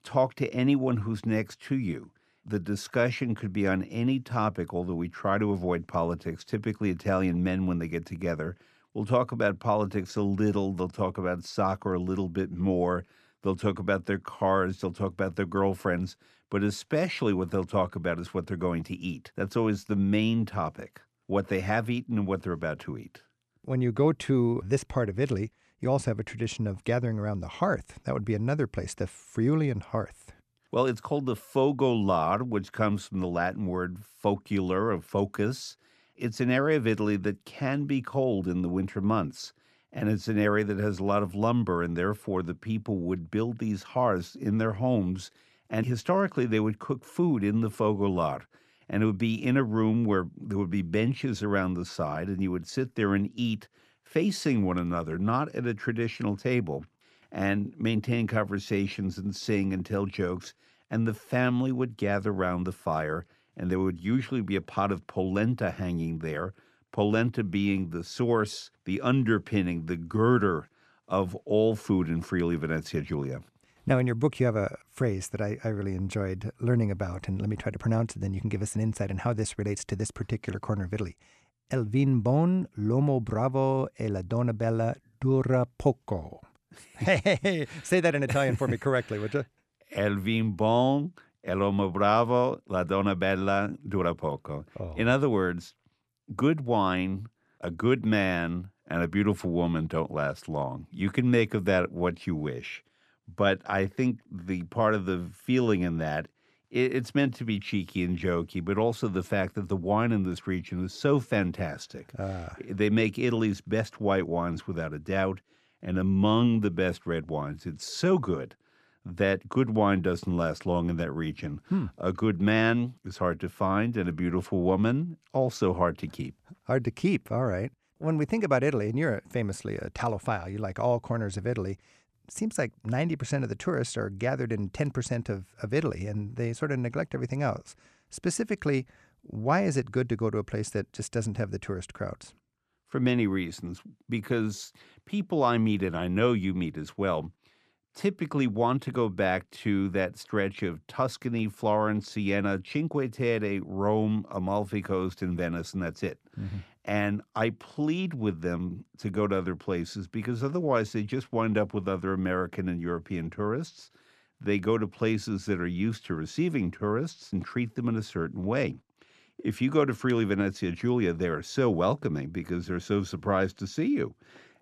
talk to anyone who's next to you. The discussion could be on any topic, although we try to avoid politics. Typically, Italian men, when they get together, will talk about politics a little. They'll talk about soccer a little bit more. They'll talk about their cars. They'll talk about their girlfriends. But especially what they'll talk about is what they're going to eat. That's always the main topic what they have eaten and what they're about to eat. When you go to this part of Italy, you also have a tradition of gathering around the hearth. That would be another place, the Friulian hearth. Well it's called the Fogolar, which comes from the Latin word focular of focus. It's an area of Italy that can be cold in the winter months, and it's an area that has a lot of lumber, and therefore the people would build these hearths in their homes, and historically they would cook food in the Fogolar. And it would be in a room where there would be benches around the side, and you would sit there and eat facing one another, not at a traditional table, and maintain conversations and sing and tell jokes. And the family would gather around the fire, and there would usually be a pot of polenta hanging there, polenta being the source, the underpinning, the girder of all food in Freely Venezia Giulia. Now in your book you have a phrase that I, I really enjoyed learning about, and let me try to pronounce it, then you can give us an insight on in how this relates to this particular corner of Italy. El vin bon lomo bravo e la donna bella dura poco. hey, hey, hey, Say that in Italian for me correctly, would you? El vin bon e l'omo bravo la donna bella dura poco. Oh. In other words, good wine, a good man, and a beautiful woman don't last long. You can make of that what you wish but i think the part of the feeling in that it, it's meant to be cheeky and jokey but also the fact that the wine in this region is so fantastic uh, they make italy's best white wines without a doubt and among the best red wines it's so good that good wine doesn't last long in that region hmm. a good man is hard to find and a beautiful woman also hard to keep hard to keep all right when we think about italy and you're famously a tallophile you like all corners of italy seems like 90% of the tourists are gathered in 10% of, of Italy and they sort of neglect everything else specifically why is it good to go to a place that just doesn't have the tourist crowds for many reasons because people i meet and i know you meet as well typically want to go back to that stretch of Tuscany Florence Siena Cinque Terre Rome Amalfi coast and Venice and that's it mm-hmm and i plead with them to go to other places because otherwise they just wind up with other american and european tourists they go to places that are used to receiving tourists and treat them in a certain way if you go to freely Venezia julia they are so welcoming because they're so surprised to see you